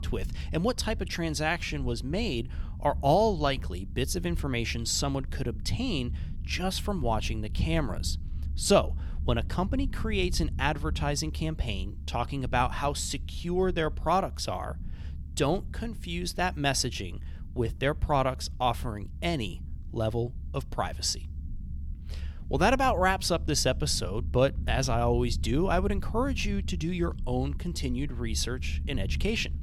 with, and what type of transaction was made are all likely bits of information someone could obtain just from watching the cameras. So, when a company creates an advertising campaign talking about how secure their products are, don't confuse that messaging with their products offering any level of privacy. Well that about wraps up this episode, but as I always do, I would encourage you to do your own continued research in education.